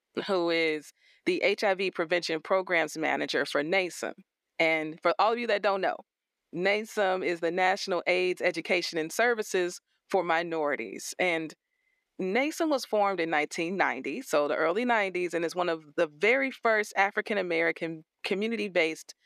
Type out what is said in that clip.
who is the hiv prevention programs manager for nason and for all of you that don't know nason is the national aids education and services for minorities and Nathan was formed in 1990, so the early 90s, and is one of the very first African American community-based